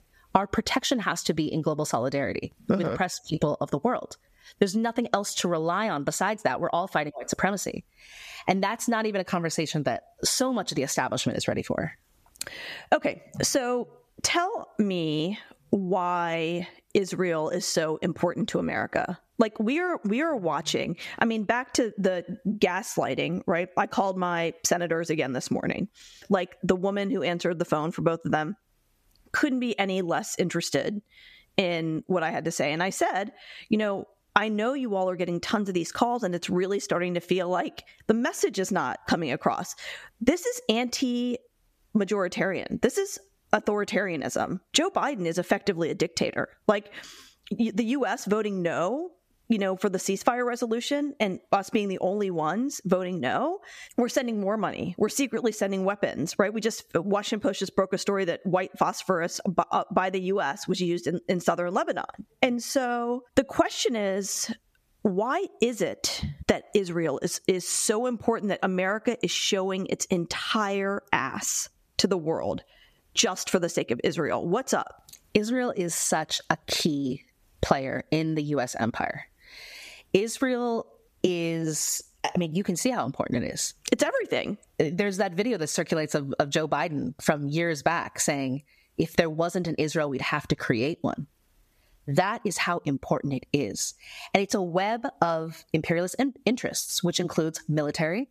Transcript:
Our protection has to be in global solidarity uh-huh. with oppressed people of the world. There's nothing else to rely on besides that. We're all fighting white supremacy and that's not even a conversation that so much of the establishment is ready for. Okay, so tell me why Israel is so important to America. Like we're we're watching. I mean, back to the gaslighting, right? I called my senators again this morning. Like the woman who answered the phone for both of them couldn't be any less interested in what I had to say. And I said, you know, I know you all are getting tons of these calls and it's really starting to feel like the message is not coming across. This is anti-majoritarian. This is authoritarianism. Joe Biden is effectively a dictator. Like y- the US voting no, you know, for the ceasefire resolution and us being the only ones voting no, we're sending more money we're secretly sending weapons right we just washington post just broke a story that white phosphorus b- uh, by the us was used in, in southern lebanon and so the question is why is it that israel is is so important that america is showing its entire ass to the world just for the sake of israel what's up israel is such a key player in the us empire israel is I mean, you can see how important it is. It's everything. There's that video that circulates of, of Joe Biden from years back saying, if there wasn't an Israel, we'd have to create one. That is how important it is. And it's a web of imperialist in- interests, which includes military,